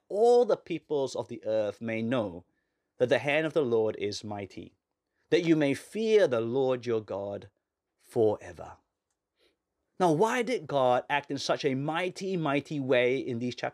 all the peoples of the earth may know that the hand of the Lord is mighty, that you may fear the Lord your God forever now why did god act in such a mighty mighty way in these